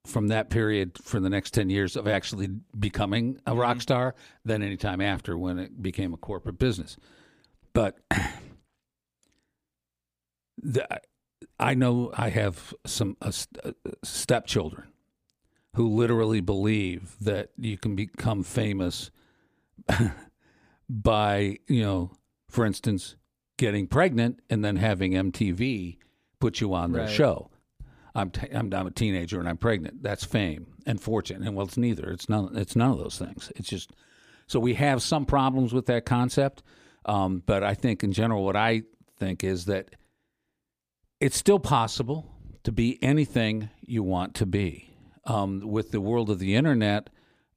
from that period for the next ten years of actually becoming a mm-hmm. rock star than any time after when it became a corporate business. But the, I know I have some uh, uh, stepchildren. Who literally believe that you can become famous by, you know, for instance, getting pregnant and then having MTV put you on right. their show? I'm t- I'm a teenager and I'm pregnant. That's fame and fortune, and well, it's neither. It's none. It's none of those things. It's just so we have some problems with that concept. Um, but I think in general, what I think is that it's still possible to be anything you want to be. Um, with the world of the internet,